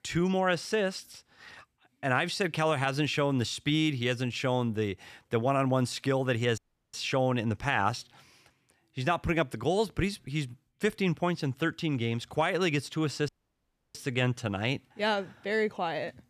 two more assists, and I've said Keller hasn't shown the speed, he hasn't shown the the one on one skill that he has shown in the past. He's not putting up the goals, but he's he's 15 points in 13 games, quietly gets two assists again tonight. Yeah, very quiet.